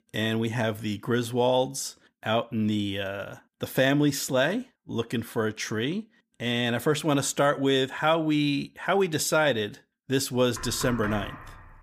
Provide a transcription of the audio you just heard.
and we have the Griswolds out in the uh, the family sleigh looking for a tree. And I first want to start with how we how we decided this was December 9th.